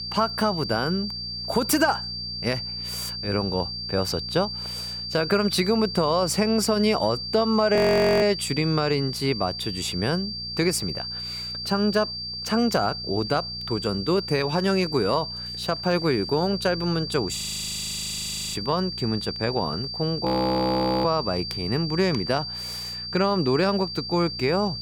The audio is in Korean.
파카부단 코트다. 예 이런 거 배웠었죠. 자, 그럼 지금부터 생선이 어떤 말의 줄임말인지 맞춰주시면 되겠습니다. 창작, 창작, 오답, 도전도 대환영이고요. 샵8910, 짧은 문자 50원, 긴문자 100원, 콩과 마이케이는 무료입니다. 그럼 노래 한곡 듣고 올게요.